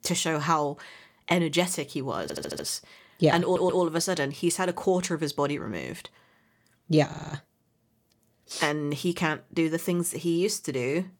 to show how energetic he was. Yeah, and all of a sudden he's had a quarter of his body removed. Yeah, and he can't do the things that he used to do.